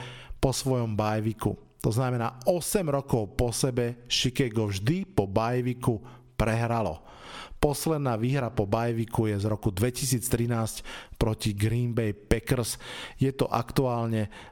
po svojom bajviku. To znamená, 8 rokov po sebe Shikego vždy po Bajviku prehralo. Posledná výhra po Bajviku je z roku 2013 proti Green Bay Packers. Je to aktuálne